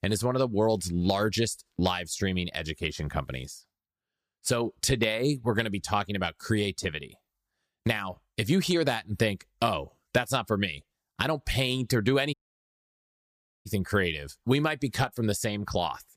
and is one of the world's largest live streaming education companies. So today we're going to be talking about creativity. Now, if you hear that and think, "Oh, that's not for me. I don't paint or do anything creative." We might be cut from the same cloth